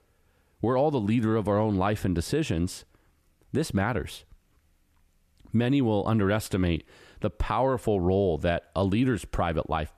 We're all the leader of our own life and decisions. This matters many will underestimate the powerful role that a leader's private life